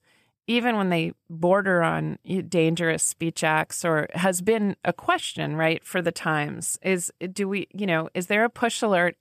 Even when they border on dangerous speech acts, or has been a question, right, for the times is do we, you know, is there a push alert